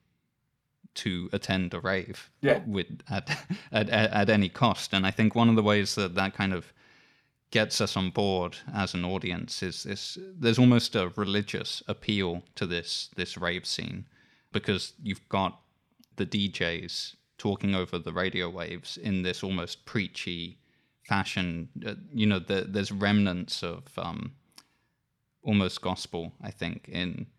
to attend a rave yeah. with at, at, at, at any cost. And I think one of the ways that that kind of Gets us on board as an audience is this? There's almost a religious appeal to this this rave scene, because you've got the DJs talking over the radio waves in this almost preachy fashion. You know, the, there's remnants of um, almost gospel. I think in